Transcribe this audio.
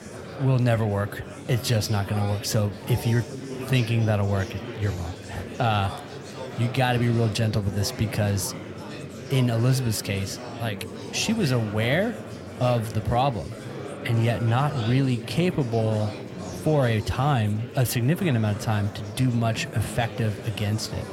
will never work it's just not going to work so if you're thinking that'll work you're wrong uh you got to be real gentle with this because in Elizabeth's case, like she was aware of the problem and yet not really capable for a time, a significant amount of time to do much effective against it.